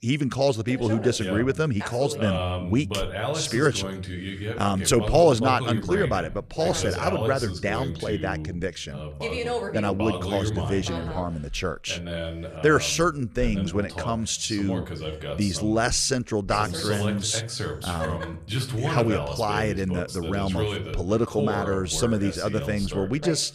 he even calls the people who disagree with him. He calls them weak spiritually. Um, so Paul is not unclear about it. But Paul said, "I would rather downplay that conviction than I would cause division and harm in the church." There are certain things when it comes to these less central doctrines. Um, the, how we apply it in the, the realm of political matters, some of these other things where we just,